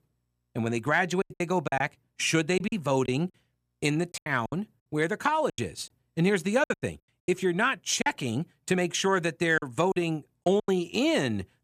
And when they graduate, they go back. Should they be voting in the town where the college is? And here's the other thing. If you're not checking to make sure that they're voting only in